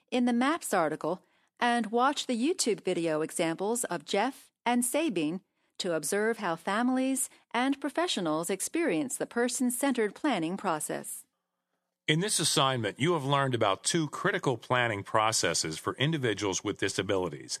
in the MAPS article and watch the YouTube video examples of Jeff and Sabine. To observe how families and professionals experience the person centered planning process. In this assignment, you have learned about two critical planning processes for individuals with disabilities